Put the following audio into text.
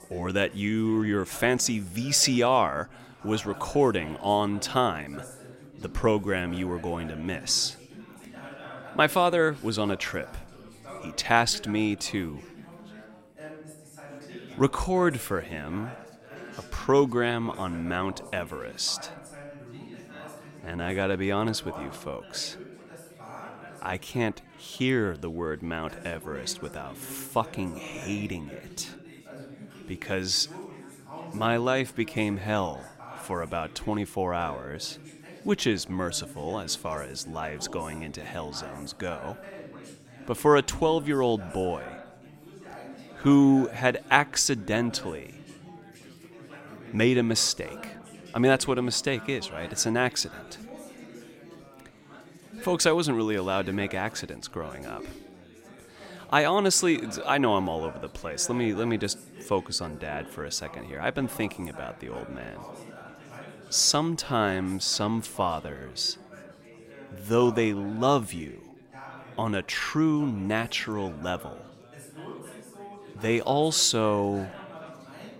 or that you, your fancy VCR was recording on time the program you were going to miss. My father was on a trip. He tasked me to... Record for him a program on Mount Everest. And I gotta be honest with you, folks. I can't hear the word Mount Everest without fucking hating it. Because my life became hell for about 24 hours, which is merciful as far as lives going into hell zones go. But for a 12 year old boy, who had accidentally made a mistake. I mean that's what a mistake is, right? It's an accident. Folks, I wasn't really allowed to make accidents growing up. I honestly I know I'm all over the place. Let me let me just focus on dad for a second here. I've been thinking about the old man. Sometimes some fathers though they love you on a true natural level they also